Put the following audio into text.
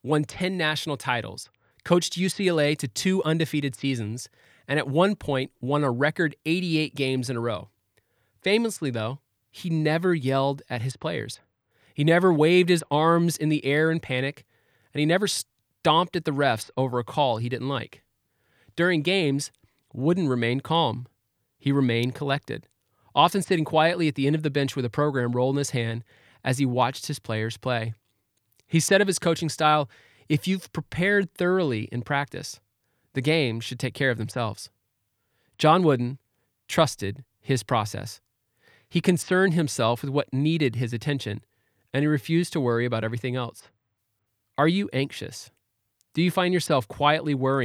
won 10 national titles, coached UCLA to two undefeated seasons and at one point won a record 88 games in a row famously though he never yelled at his players he never waved his arms in the air in panic and he never stomped at the refs over a call he didn't like. during games wooden remained calm he remained collected often sitting quietly at the end of the bench with a program roll in his hand as he watched his players play he said of his coaching style if you've prepared thoroughly in practice. The game should take care of themselves. John Wooden trusted his process. He concerned himself with what needed his attention and he refused to worry about everything else. Are you anxious? Do you find yourself quietly